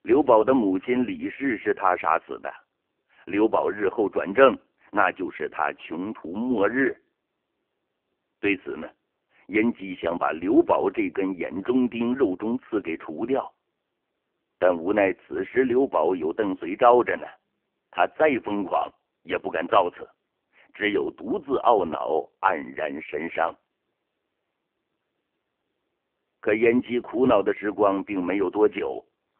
刘宝的母亲李氏是他杀死的，刘宝日后转正，那就是他穷途末日。对此呢，燕姬想把刘保这根眼中钉、肉中刺给除掉，但无奈此时刘保有邓绥罩着呢，他再疯狂也不敢造次，只有独自懊恼、黯然神伤。可燕姬苦恼的时光并没有多久